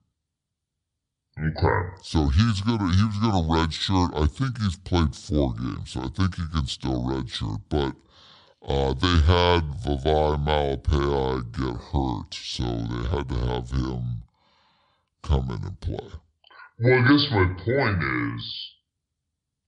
Okay, so he's gonna he was gonna redshirt. I think he's played four games, so I think he can still redshirt. But uh, they had Vavai Malapei get hurt, so they had to have him come in and play. Well, I guess my point is